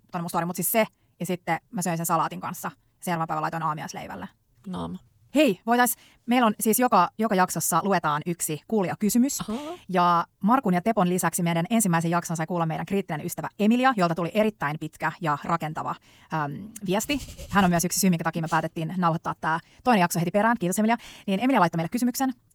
ton, mutta Mut siis se ja sitten mä söin sen salaatin kanssa. Seuraavan päivän laitoin aamiaisleivällä. Hei, voitais... Meillä on siis joka, joka jaksossa luetaan yksi kuulijakysymys. kysymys uh-huh. Ja Markun ja Tepon lisäksi meidän ensimmäisen jakson sai kuulla meidän kriittinen ystävä Emilia, jolta tuli erittäin pitkä ja rakentava Um, viesti. Hän on myös yksi syy, minkä takia me päätettiin nauhoittaa tämä toinen jakso heti perään. Kiitos Emilia. Niin Emilia laittoi meille kysymyksen